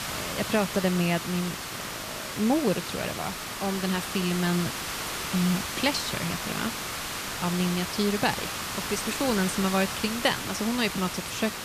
jag pratade med min eh, mor, tror jag det var, om den här filmen Eh, Pleasure heter den va? Av Ninja Tyreberg. Och diskussionen som har varit kring den, alltså hon har ju på något sätt försökt